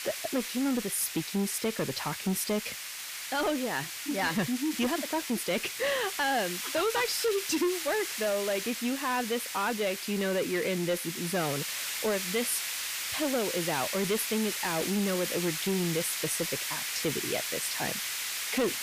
the, like do you remember the speaking stick or the talking stick Oh, yeah. Yeah. you have the talking stick. Um, Those actually do work, though. Like if you have this object, you know that you're in this zone, or if this pillow is out, or this thing is out, we know that we're doing this specific activity at this time. Because